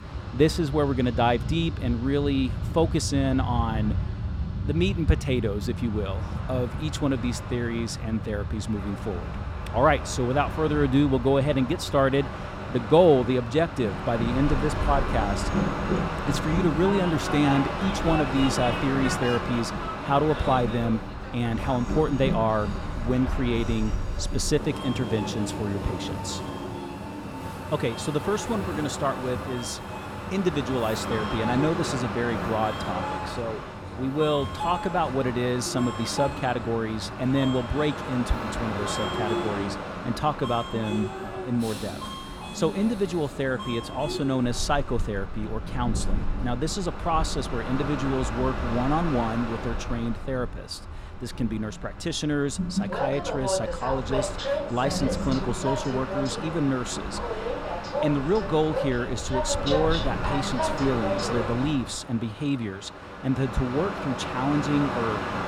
this is where we're going to dive deep and really focus in on the meat and potatoes, if you will, of each one of these theories and therapies moving forward. All right, so without further ado, we'll go ahead and get started. The goal, the objective by the end of this podcast. It's for you to really understand each one of these uh, theories, therapies, how to apply them, and how important they are when creating specific interventions for your patients. Okay, so the first one we're gonna start with is individualized therapy. And I know this is a very broad topic, so we will talk about what it is, some of the subcategories, and then we'll break into each one of those subcategories and talk about them uh, in more depth so individual therapy it's also known as psychotherapy or counseling now this is a process where individuals work one-on-one with their trained therapist this can be nurse practitioners psychiatrists psychologists licensed clinical social workers even nurses and the real goal here is to explore that patient's feelings their beliefs and behaviors and to work through challenging or